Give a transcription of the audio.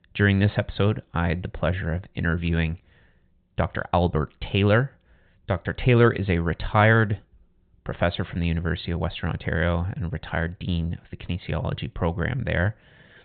during this episode i had the pleasure of interviewing dr albert taylor dr taylor is a retired professor from the university of western ontario and a retired dean of the kinesiology program there